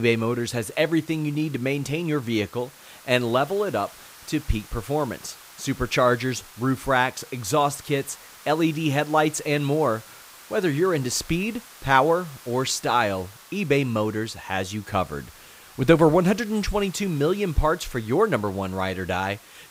Motors has everything you need to maintain your vehicle and level it up to peak performance. Superchargers, roof racks, exhaust kits, LED headlights, and more. Whether you're into speed, power, or style, eBay Motors has you covered. With over 122 million parts for your number one ride or die,